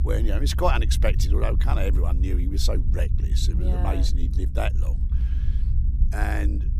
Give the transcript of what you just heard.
when you know, it was quite unexpected, although kind of everyone knew he was so reckless, it was yeah. amazing he'd lived that long. And